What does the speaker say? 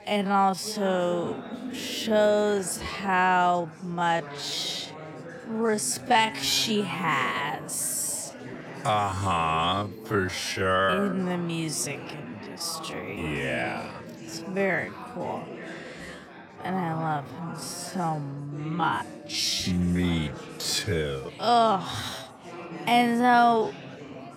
And also shows how much respect she has. Uh huh, for sure. In the music industry, yeah, it's very cool, and I love him so much. Me too. Ugh. And so